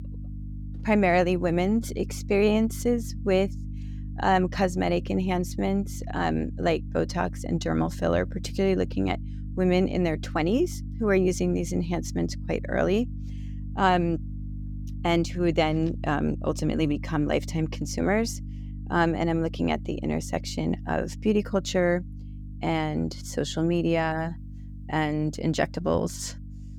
primarily women's experiences with um, cosmetic enhancements um, like Botox and dermal filler, particularly looking at women in their 20s who are using these enhancements quite early, um, and who then um, ultimately become lifetime consumers. Um, and I'm looking at the intersection of beauty culture and social media and injectables.